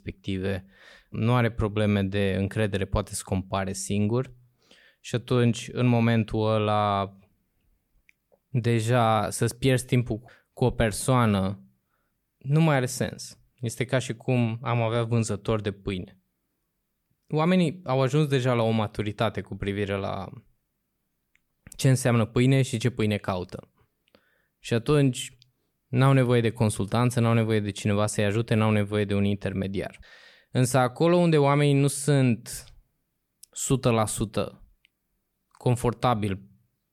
Nu are probleme de încredere, poate să compare singur. Și atunci, în momentul ăla, deja să-ți pierzi timpul cu o persoană, nu mai are sens. Este ca și cum am avea vânzător de pâine. Oamenii au ajuns deja la o maturitate cu privire la ce înseamnă pâine și ce pâine caută. Și atunci n-au nevoie de consultanță, n-au nevoie de cineva să-i ajute, n-au nevoie de un intermediar. Însă acolo unde oamenii nu sunt 100% confortabil